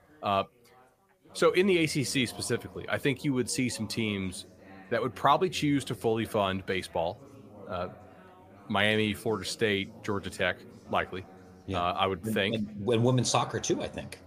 Uh, so, in the ACC specifically, I think you would see some teams that would probably choose to fully fund baseball uh, Miami, Florida State, Georgia Tech, likely. Yeah. Uh, I would and, think. And women's soccer, too, I think.